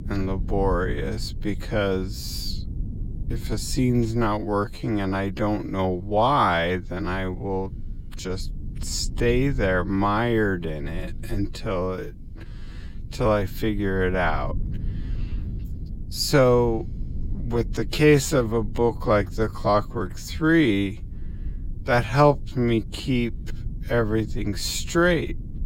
and laborious because if a scene's not working and I don't know why, then I will just stay there, mired in it, until it, till I figure it out. So with the case of a book like The Clockwork Three, that helped me keep everything straight.